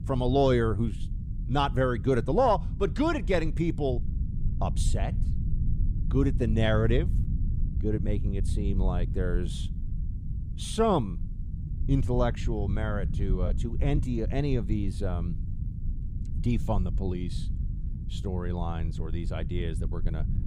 from a lawyer who's not very good at the law, but good at getting people upset, good at the narrative, good at making it seem like there's some intellectual merit to uh, to any, any of these um, defund the police storylines or these ideas that we're going to